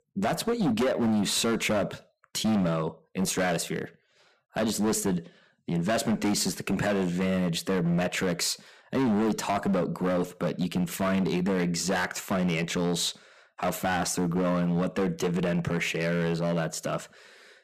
That's what you get when you search up Timo in Stratosphere. I just listed the investment thesis, the competitive advantage, their metrics. I didn't even really talk about growth, but you can find their exact financials how fast they're growing, what their dividend per share is, all that stuff.